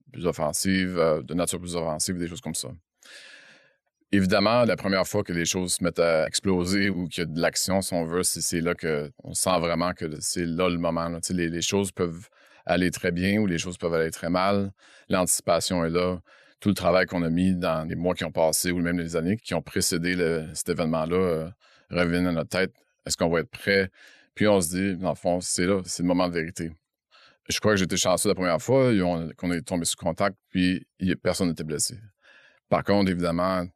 plus offensive, euh, de nature plus offensive, des choses comme ça. Évidemment, la première fois que les choses se mettent à exploser ou qu'il y a de l'action, si on veut, c'est, c'est là qu'on sent vraiment que c'est là le moment. Là. Les, les choses peuvent aller très bien ou les choses peuvent aller très mal, l'anticipation est là. Tout le travail qu'on a mis dans les mois qui ont passé, ou même les années qui ont précédé le, cet événement-là euh, revient à notre tête. Est-ce qu'on va être prêt? Puis on se dit, dans le fond, c'est là, c'est le moment de vérité. Je crois que j'étais chanceux la première fois, qu'on est tombé sous contact, puis personne n'était blessé. Par contre, évidemment,